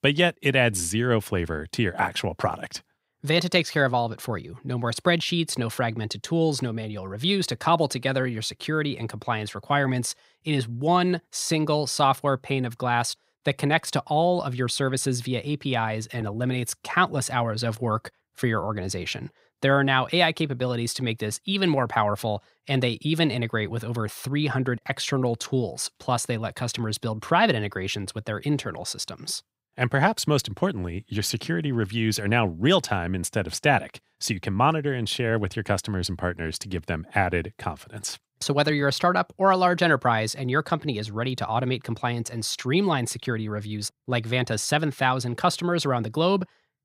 but yet it adds zero flavor to your actual product. Vanta takes care of all of it for you. No more spreadsheets, no fragmented tools, no manual reviews to cobble together your security and compliance requirements. It is one single software pane of glass that connects to all of your services via APIs and eliminates countless hours of work for your organization. There are now AI capabilities to make this even more powerful, and they even integrate with over 300 external tools. Plus, they let customers build private integrations with their internal systems. And perhaps most importantly, your security reviews are now real-time instead of static, so you can monitor and share with your customers and partners to give them added confidence. So whether you're a startup or a large enterprise and your company is ready to automate compliance and streamline security reviews like Vanta's 7000 customers around the globe